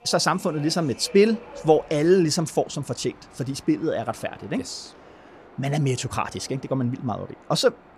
så er samfundet ligesom et spil, hvor alle ligesom får som fortjent, fordi spillet er retfærdigt. Ikke? Yes. Man er metokratisk, ikke? det går man vildt meget op i. Og så,